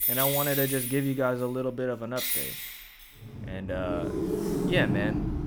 And I wanted to just give you guys a little bit of an update. And uh yeah, man.